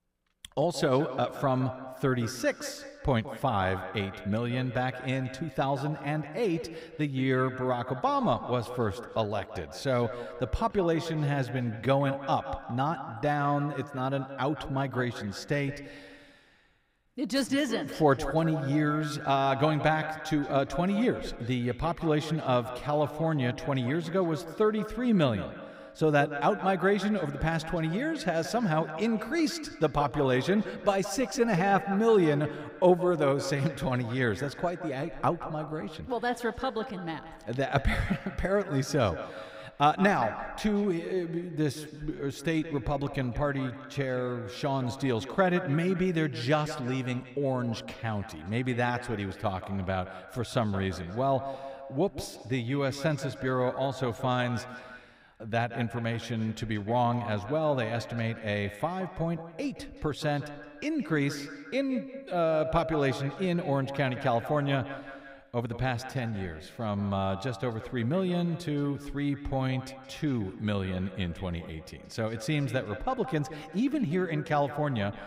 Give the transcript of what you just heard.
also from 36.58 million back in 2008, the year Barack Obama was first elected. So, the population has been going up, not down. It's not an out migration state. It just isn't. For 20 years, uh, going back to uh, 20 years, the population of California 20 years ago was 33 million. So, that out migration over the past 20 years has somehow increased the population by six and a half million over those same 20 years. That's quite the out migration. Well, that's Republican math. That, apparently, apparently so. Uh, now, to uh, this state Republican Party chair, Sean Steele's credit, maybe they're just leaving Orange County. Maybe that's what he was talking about for some reason. Well, whoops, the U.S. Census Bureau also finds. That information to be wrong as well. They estimate a 5.8% increase in uh, population in Orange County, California, over the past 10 years, from uh, just over 3 million to 3.2 million in 2018. So it seems that Republicans, even here in California,